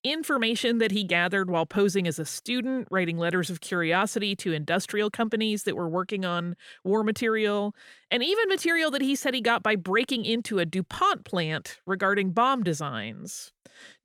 information that he gathered while posing as a student, writing letters of curiosity to industrial companies that were working on war material, and even material that he said he got by breaking into a DuPont plant regarding bomb designs.